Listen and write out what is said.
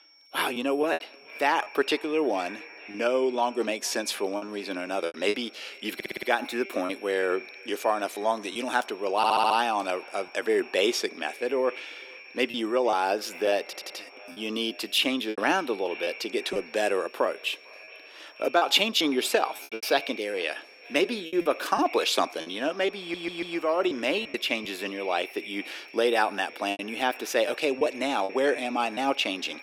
Wow, oh, you know what? That particular one no longer makes sense for one reason or another maybe you've gotten to the point where you're far enough along that you don't have to rely on a, a, a very basic method or maybe you realize that you need to change it around a little bit to get to a better approach about changing yourself the second area maybe you've accomplished something you know maybe you've already made the changes in your life that you laid out in that plan and you have to say okay what now where am i now changing